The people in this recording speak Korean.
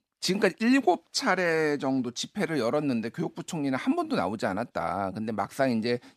지금까지 일곱 차례 정도 집회를 열었는데 교육부 총리는 한 번도 나오지 않았다. 그런데 막상 이제